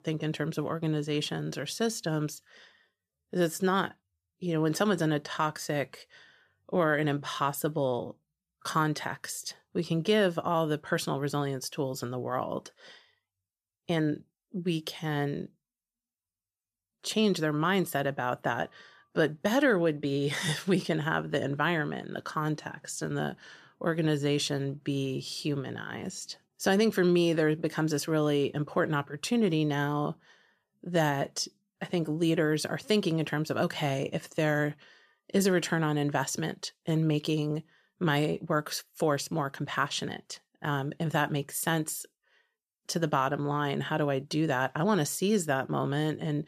think in terms of organizations or systems, is it's not you know when someone's in a toxic or an impossible context we can give all the personal resilience tools in the world and we can change their mindset about that but better would be if we can have the environment the context and the organization be humanized so i think for me there becomes this really important opportunity now that I think leaders are thinking in terms of, okay, if there is a return on investment in making my workforce more compassionate, um, if that makes sense to the bottom line, how do I do that? I want to seize that moment and,